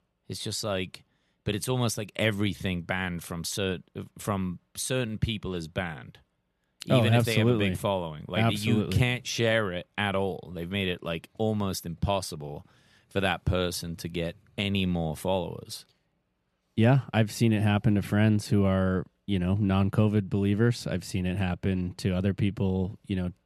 It's just like, but it's almost like everything banned from, cert- from certain people is banned, even oh, if they have a big following. Like, absolutely. you can't share it at all. They've made it like almost impossible for that person to get any more followers yeah i've seen it happen to friends who are you know non-covid believers i've seen it happen to other people you know